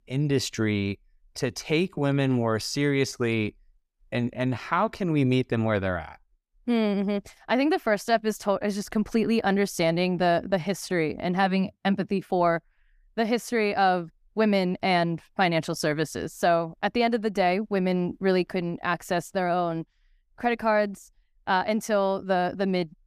industry to take women more seriously, and, and how can we meet them where they're at? Mm-hmm. I think the first step is to- is just completely understanding the the history and having empathy for the history of women and financial services. So at the end of the day, women really couldn't access their own credit cards uh, until the, the mid